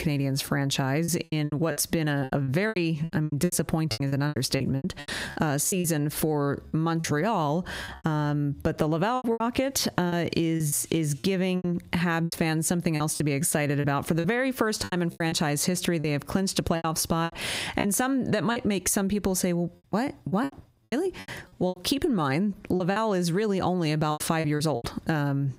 franchise in what's been a, a very, I mean, disappointing is an understatement uh, season for Montreal. Um, but the Laval Rocket uh, is is giving Habs fans something else to be excited about for the very first time in franchise history. They have clinched a playoff spot, and some that might make some people say, "Well, what? What really?" Well, keep in mind, Laval is really only about five years old. Um,